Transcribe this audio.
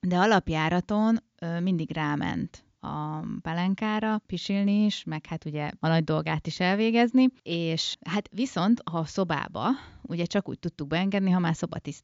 De alapjáraton mindig ráment a pelenkára, pisilni is, meg hát ugye a nagy dolgát is elvégezni. És hát viszont, a szobába, Ugye csak úgy tudtuk beengedni, ha már szoba